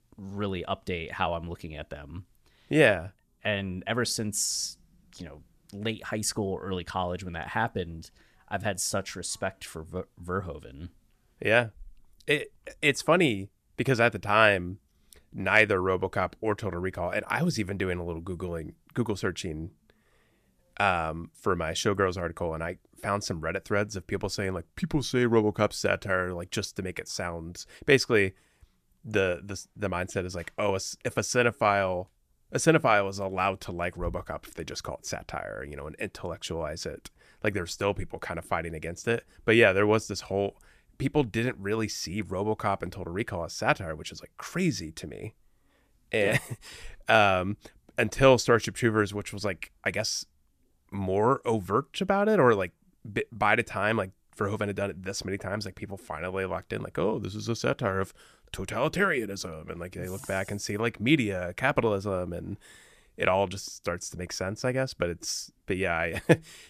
really update how I'm looking at them. Yeah. And ever since you know late high school, early college, when that happened, I've had such respect for Ver- Verhoeven. Yeah. It it's funny because at the time neither robocop or total recall and i was even doing a little googling google searching um, for my showgirls article and i found some reddit threads of people saying like people say robocop satire like just to make it sound basically the, the the mindset is like oh if a cinephile a cinephile is allowed to like robocop if they just call it satire you know and intellectualize it like there's still people kind of fighting against it but yeah there was this whole People didn't really see Robocop and Total Recall as satire, which is like crazy to me. And, um, until Starship Troopers, which was like, I guess, more overt about it, or like by the time, like, Verhoeven had done it this many times, like, people finally locked in, like, oh, this is a satire of totalitarianism. And, like, they look back and see, like, media, capitalism, and, it all just starts to make sense, I guess. But it's, but yeah, I, it, that,